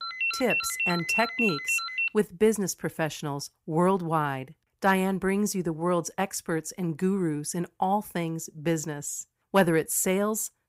tips, and techniques with business professionals worldwide. Diane brings you the world's experts and gurus in all things business, whether it's sales,